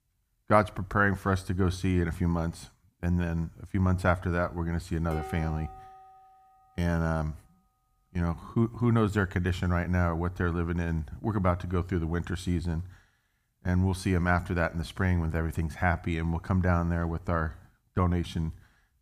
God's preparing for us to go see in a few months, and then a few months after that, we're going to see another family. And um, you know, who who knows their condition right now or what they're living in? We're about to go through the winter season, and we'll see them after that in the spring when everything's happy, and we'll come down there with our donation